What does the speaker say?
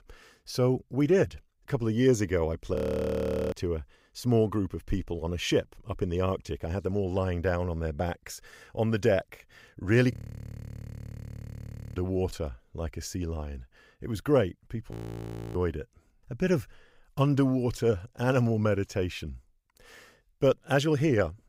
So, we did. A couple of years ago, I played to a small group of people on a ship up in the Arctic. I had them all lying down on their backs on the deck, really underwater like a sea lion. It was great. People enjoyed it. A bit of underwater animal meditation. But as you'll hear,